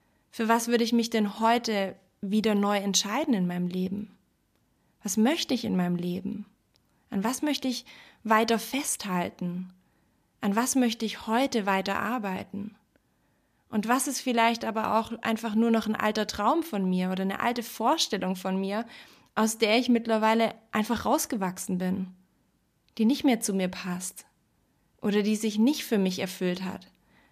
Für was würde ich mich denn heute wieder neu entscheiden in meinem Leben? Was möchte ich in meinem Leben? An was möchte ich weiter festhalten? An was möchte ich heute weiter arbeiten? Und was ist vielleicht aber auch einfach nur noch ein alter Traum von mir oder eine alte Vorstellung von mir, aus der ich mittlerweile einfach rausgewachsen bin, die nicht mehr zu mir passt oder die sich nicht für mich erfüllt hat,